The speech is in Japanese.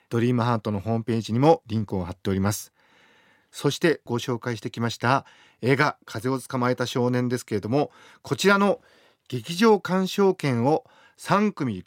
ドリームハートのホームページにもリンクを貼っておりますそしてご紹介してきました映画「風を捕まえた少年」ですけれどもこちらの劇場鑑賞券を3組